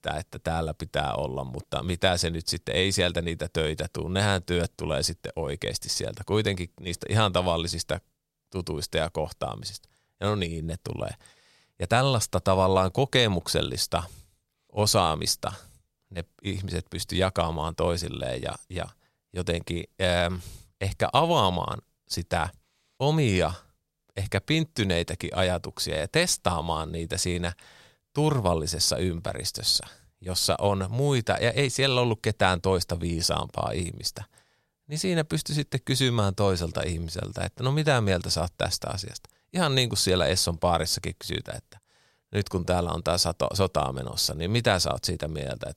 että täällä pitää olla, mutta mitä se nyt sitten, ei sieltä niitä töitä tule. Nehän työt tulee sitten oikeasti sieltä, kuitenkin niistä ihan tavallisista tutuista ja kohtaamisista. No niin, ne tulee. Ja tällaista tavallaan kokemuksellista osaamista ne ihmiset pysty jakamaan toisilleen ja, ja jotenkin... Ää, ehkä avaamaan sitä omia ehkä pinttyneitäkin ajatuksia ja testaamaan niitä siinä turvallisessa ympäristössä, jossa on muita ja ei siellä ollut ketään toista viisaampaa ihmistä, niin siinä pysty sitten kysymään toiselta ihmiseltä, että no mitä mieltä sä oot tästä asiasta. Ihan niin kuin siellä Esson paarissakin kysytä, että nyt kun täällä on tämä sato, sota menossa, niin mitä sä oot siitä mieltä,